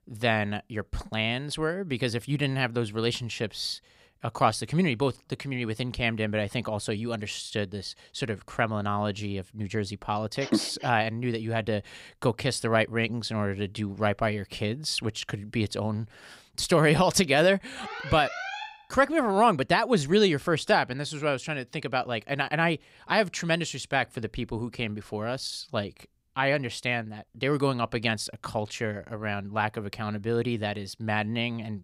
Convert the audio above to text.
than your plans were because if you didn't have those relationships across the community both the community within camden but i think also you understood this sort of kremlinology of new jersey politics uh, and knew that you had to go kiss the right rings in order to do right by your kids which could be its own story altogether but correct me if i'm wrong but that was really your first step and this is what i was trying to think about like and I, and I I have tremendous respect for the people who came before us like i understand that they were going up against a culture around lack of accountability that is maddening and